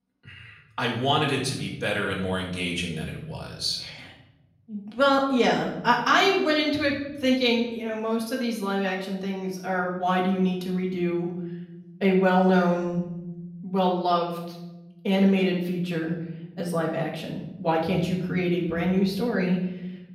i wanted it to be better and more engaging than it was well yeah I, I went into it thinking you know most of these live action things are why do you need to redo a well-known well-loved animated feature as live action why can't you create a brand new story